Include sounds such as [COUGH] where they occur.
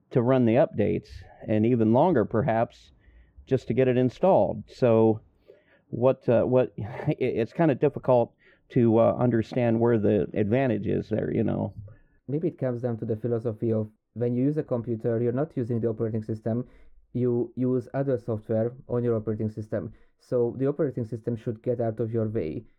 to run the updates, and even longer, perhaps, just to get it installed. So, what uh, what [LAUGHS] it's kind of difficult to uh, understand where the advantage is there, you know. Maybe it comes down to the philosophy of when you use a computer, you're not using the operating system. You use other software on your operating system. So the operating system should get out of your way.